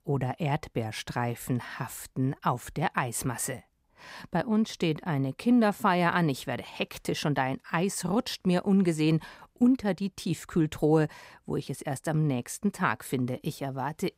oder Erdbeerstreifen haften auf der Eismasse bei uns steht eine kinderfeier an ich werde hektisch und ein eis rutscht mir ungesehen unter die tiefkühltruhe wo ich es erst am nächsten tag finde ich erwarte